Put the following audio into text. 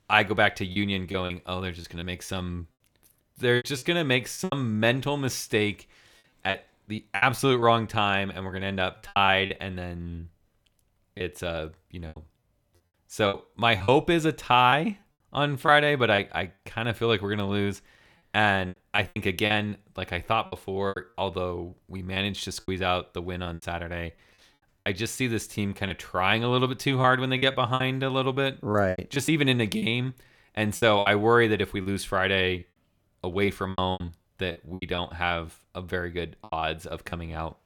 I go back to Union going, oh, they're just going to make some. They're just going to make some mental mistake at the absolute wrong time, and we're going to end up tied. And then it's a, uh, you know. So, my hope is a tie on Friday, but I, I kind of feel like we're going to lose. And I think, again, like I thought before, although we managed to squeeze out the win on Saturday, I just see this team kind of trying a little bit too hard when they get behind a little bit. Right. Just even in a game. And so, I worry that if we lose Friday, Away from home, that we don't have a very good odds of coming out